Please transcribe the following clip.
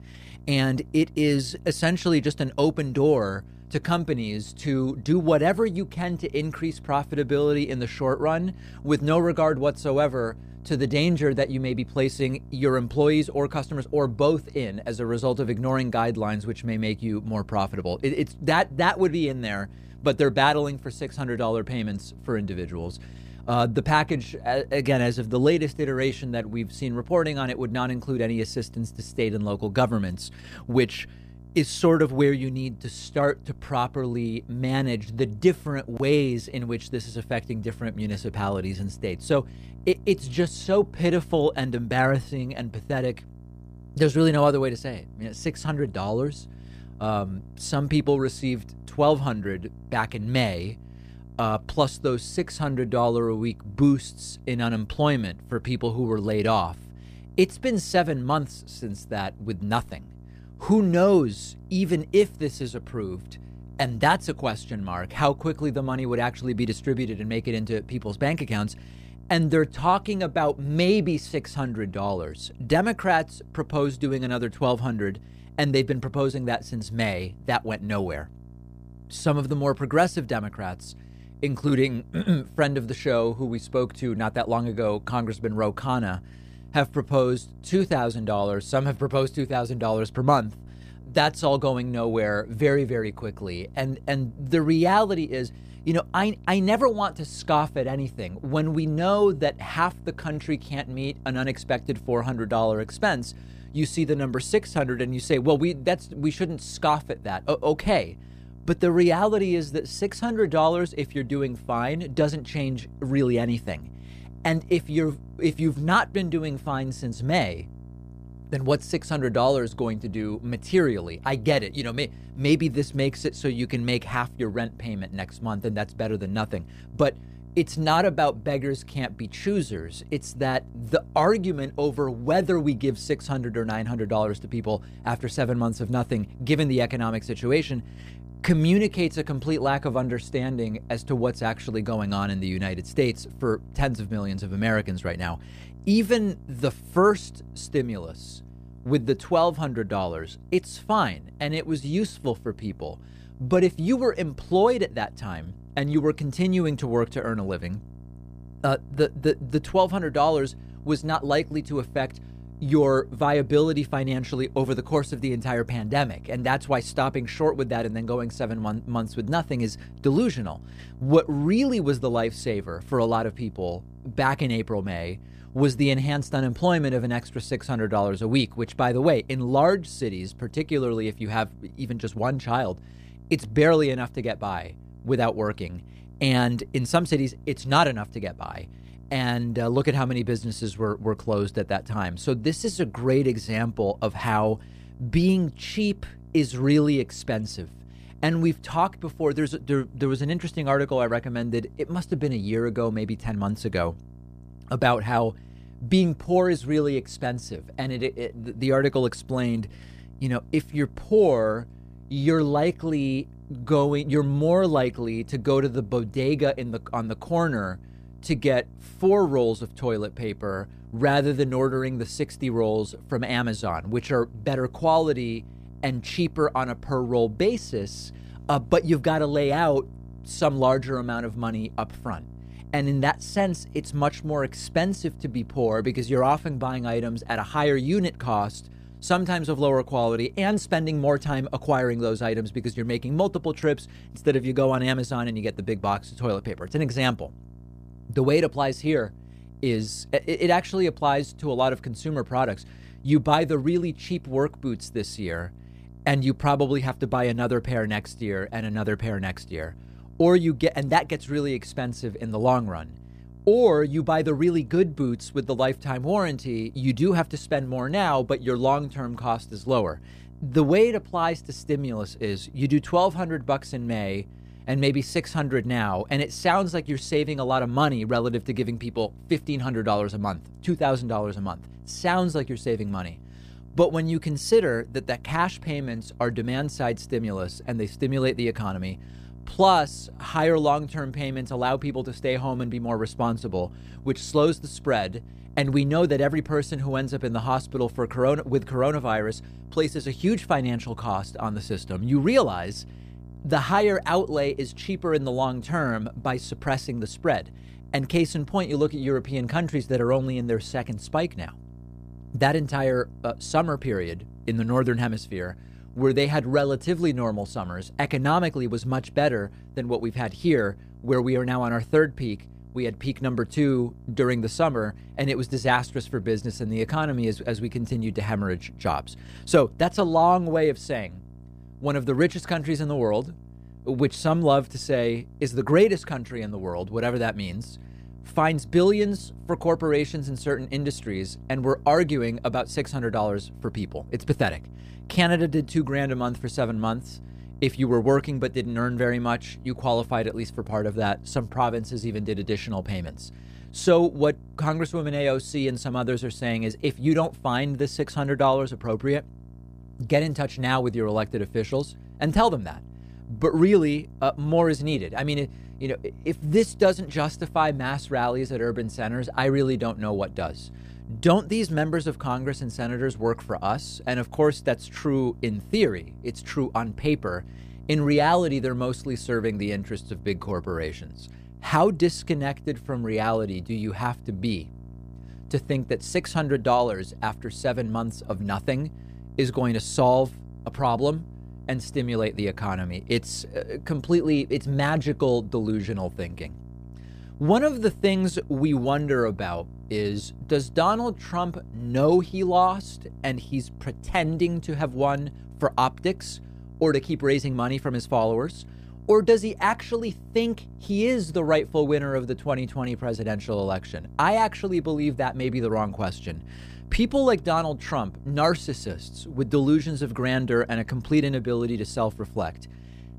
And it is essentially just an open door to companies to do whatever you can to increase profitability in the short run with no regard whatsoever to the danger that you may be placing your employees or customers or both in as a result of ignoring guidelines which may make you more profitable it's that that would be in there but they're battling for $600 payments for individuals uh, the package again as of the latest iteration that we've seen reporting on it would not include any assistance to state and local governments which is sort of where you need to start to properly manage the different ways in which this is affecting different municipalities and states. So it's just so pitiful and embarrassing and pathetic. There's really no other way to say it. I mean, six hundred dollars. Um, some people received twelve hundred back in May, uh, plus those six hundred dollar a week boosts in unemployment for people who were laid off. It's been seven months since that with nothing. Who knows, even if this is approved, and that's a question mark, how quickly the money would actually be distributed and make it into people's bank accounts, and they're talking about maybe six hundred dollars. Democrats proposed doing another twelve hundred and they've been proposing that since May. That went nowhere. Some of the more progressive Democrats, including friend of the show who we spoke to not that long ago, Congressman Ro Khanna have proposed $2000 some have proposed $2000 per month that's all going nowhere very very quickly and and the reality is you know i i never want to scoff at anything when we know that half the country can't meet an unexpected $400 expense you see the number 600 and you say well we that's we shouldn't scoff at that o- okay but the reality is that $600 if you're doing fine doesn't change really anything and if you're if you've not been doing fine since may then what's $600 going to do materially i get it you know may, maybe this makes it so you can make half your rent payment next month and that's better than nothing but it's not about beggars can't be choosers it's that the argument over whether we give 600 or $900 to people after seven months of nothing given the economic situation Communicates a complete lack of understanding as to what's actually going on in the United States for tens of millions of Americans right now. Even the first stimulus with the twelve hundred dollars, it's fine and it was useful for people. But if you were employed at that time and you were continuing to work to earn a living, uh, the the the twelve hundred dollars was not likely to affect. Your viability financially over the course of the entire pandemic. And that's why stopping short with that and then going seven months with nothing is delusional. What really was the lifesaver for a lot of people back in April, May was the enhanced unemployment of an extra $600 a week, which, by the way, in large cities, particularly if you have even just one child, it's barely enough to get by without working. And in some cities, it's not enough to get by and uh, look at how many businesses were were closed at that time so this is a great example of how being cheap is really expensive and we've talked before there's there, there was an interesting article i recommended it must have been a year ago maybe 10 months ago about how being poor is really expensive and it, it, it the article explained you know if you're poor you're likely going you're more likely to go to the bodega in the on the corner to get four rolls of toilet paper rather than ordering the 60 rolls from Amazon, which are better quality and cheaper on a per roll basis, uh, but you've got to lay out some larger amount of money up front. And in that sense, it's much more expensive to be poor because you're often buying items at a higher unit cost, sometimes of lower quality, and spending more time acquiring those items because you're making multiple trips instead of you go on Amazon and you get the big box of toilet paper. It's an example. The way it applies here is it actually applies to a lot of consumer products. You buy the really cheap work boots this year and you probably have to buy another pair next year and another pair next year. Or you get and that gets really expensive in the long run. Or you buy the really good boots with the lifetime warranty. You do have to spend more now, but your long-term cost is lower. The way it applies to stimulus is you do 1200 bucks in May and maybe 600 now and it sounds like you're saving a lot of money relative to giving people $1500 a month, $2000 a month. Sounds like you're saving money. But when you consider that the cash payments are demand side stimulus and they stimulate the economy, plus higher long-term payments allow people to stay home and be more responsible, which slows the spread, and we know that every person who ends up in the hospital for corona with coronavirus places a huge financial cost on the system. You realize the higher outlay is cheaper in the long term by suppressing the spread. And case in point, you look at European countries that are only in their second spike now. That entire uh, summer period in the Northern Hemisphere, where they had relatively normal summers, economically was much better than what we've had here, where we are now on our third peak. We had peak number two during the summer, and it was disastrous for business and the economy as, as we continued to hemorrhage jobs. So that's a long way of saying. One of the richest countries in the world, which some love to say is the greatest country in the world, whatever that means, finds billions for corporations in certain industries. And we're arguing about $600 for people. It's pathetic. Canada did two grand a month for seven months. If you were working but didn't earn very much, you qualified at least for part of that. Some provinces even did additional payments. So, what Congresswoman AOC and some others are saying is if you don't find the $600 appropriate, get in touch now with your elected officials and tell them that but really uh, more is needed i mean you know if this doesn't justify mass rallies at urban centers i really don't know what does. don't these members of congress and senators work for us and of course that's true in theory it's true on paper in reality they're mostly serving the interests of big corporations how disconnected from reality do you have to be to think that six hundred dollars after seven months of nothing. Is going to solve a problem and stimulate the economy. It's completely, it's magical delusional thinking. One of the things we wonder about is does Donald Trump know he lost and he's pretending to have won for optics or to keep raising money from his followers? Or does he actually think he is the rightful winner of the 2020 presidential election? I actually believe that may be the wrong question. People like Donald Trump, narcissists with delusions of grandeur and a complete inability to self reflect,